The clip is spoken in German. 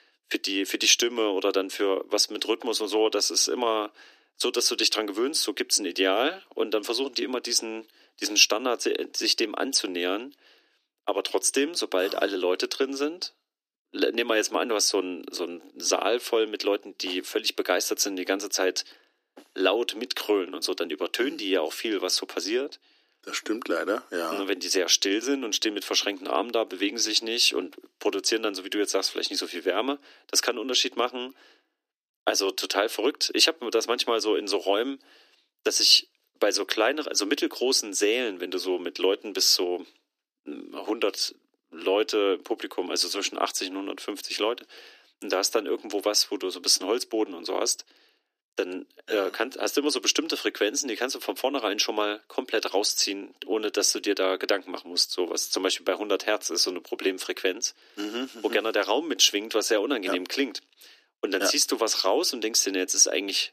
für die, für die Stimme oder dann für was mit Rhythmus und so, das ist immer so, dass du dich daran gewöhnst, so gibt's es ein Ideal. Und dann versuchen die immer diesen diesen Standard, sich dem anzunähern. Aber trotzdem, sobald ja. alle Leute drin sind, nehmen wir jetzt mal an, du hast so einen so einen Saal voll mit Leuten, die völlig begeistert sind, die ganze Zeit laut mitkrölen und so, dann übertönen mhm. die ja auch viel, was so passiert. Das stimmt leider, ja. wenn die sehr still sind und stehen mit verschränkten Armen da, bewegen sich nicht und produzieren dann so wie du jetzt sagst vielleicht nicht so viel Wärme. Das kann einen Unterschied machen. Also total verrückt. Ich habe das manchmal so in so Räumen, dass ich bei so kleiner, also mittelgroßen Sälen, wenn du so mit Leuten bis so 100 Leute Publikum, also zwischen 80 und 150 Leute und da ist dann irgendwo was, wo du so ein bisschen Holzboden und so hast. Dann ja. kannst, hast du immer so bestimmte Frequenzen, die kannst du von vornherein schon mal komplett rausziehen, ohne dass du dir da Gedanken machen musst. So was zum Beispiel bei 100 Hertz ist so eine Problemfrequenz, mhm, wo m-m-m. gerne der Raum mitschwingt, was sehr unangenehm ja. klingt. Und dann ja. ziehst du was raus und denkst dir, nee, jetzt ist eigentlich,